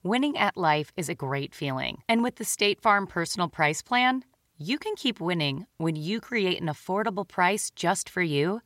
Winning at life is a great feeling. And with the State Farm Personal Price Plan, you can keep winning when you create an affordable price just for you